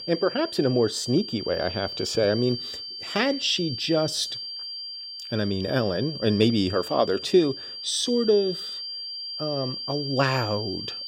And perhaps in a more sneaky way, I have to say. I mean, had she just, and I mean, Ellen, and maybe her father, too, sort of. Um, allowed